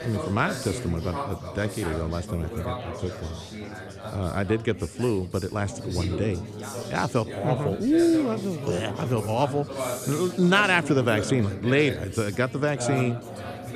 I mean, from my testimony, about a decade ago, last time I think I, I took one, uh, I did get the flu, but it lasted one day. Yeah, I felt awful. Mm-hmm. Ooh, I felt. Yeah, I felt awful. Not after the vaccine, like later. I, t- I got the vaccine,